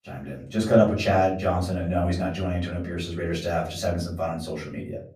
chimed in. Just cut up with Chad Johnson. And no, he's not joining Antonio Pierce's Raider staff. Just having some fun on social media.